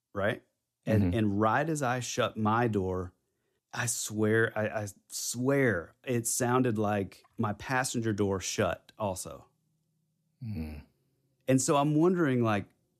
right and mm-hmm. and right as i shut my door i swear i, I swear it sounded like my passenger door shut also mm. and so i'm wondering like